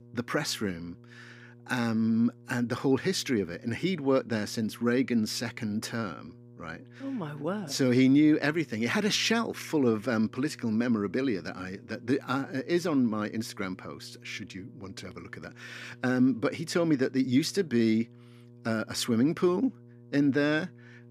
the press room, um, and the whole history of it. And he'd worked there since Reagan's second term right oh my word so he knew everything it had a shelf full of um political memorabilia that i that the, uh, is on my instagram post should you want to have a look at that um but he told me that there used to be uh, a swimming pool in there